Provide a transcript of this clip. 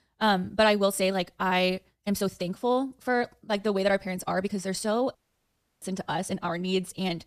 um, but i will say like i am so thankful for like the way that our parents are because they're so listen to us and our needs and